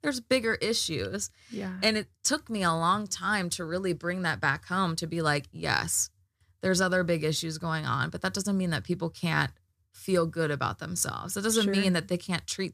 there's bigger issues. Yeah. And it took me a long time to really bring that back home to be like, yes, there's other big issues going on, but that doesn't mean that people can't feel good about themselves. It doesn't sure. mean that they can't treat